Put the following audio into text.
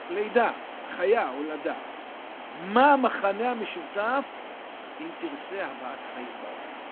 חיה, הולדה. מה המחנה המשותף אם תרצה הבאת חיים בעולם?